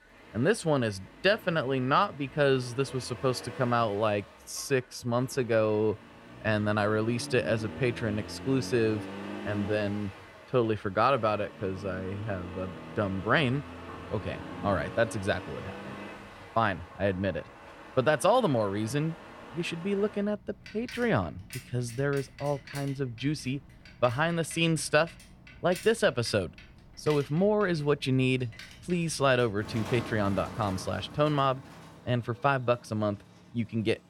and this one is definitely not because this was supposed to come out like six months ago and then i released it as a patron exclusive and then totally forgot about it cause i have a dumb brain okay all right that's exactly what happened fine i admit it but that's all the more reason you should be looking at the patreon because there is all kinds of juicy behind the scenes stuff like this episode. so if more is what you need please slide over to patreon.com slash tonemob and for five bucks a month you can get